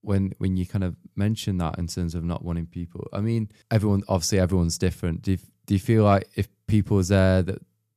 when when you kind of mentioned that in terms of not wanting people i mean everyone obviously everyone's different do you, do you feel like if people was there that